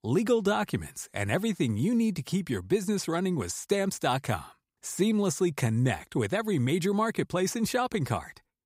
legal documents, and everything you need to keep your business running with Stamps.com. Seamlessly connect with every major marketplace and shopping cart.